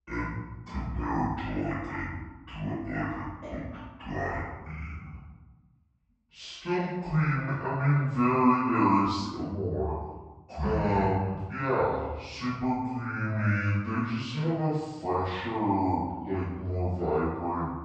and compared to like a like a cooked dried bean still creamy i mean very very similar Creamy. Um, yeah, super creamy. They just have a fresher, like more vibrant